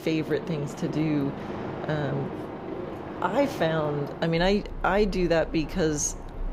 things to do um, i found i mean I, I do that because